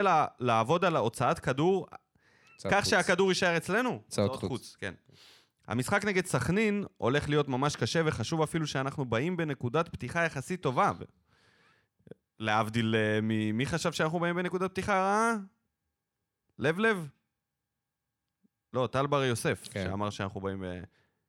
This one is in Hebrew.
לעבוד על הוצאת כדור? כך חוץ. שהכדור יישאר אצלנו, צעות חוץ. חוץ, כן. המשחק נגד סכנין הולך להיות ממש קשה וחשוב אפילו שאנחנו באים בנקודת פתיחה יחסית טובה. ו... להבדיל מי... מי חשב שאנחנו באים בנקודת פתיחה רעה? לב לב? לא, טל בר יוסף, כן. שאמר שאנחנו באים...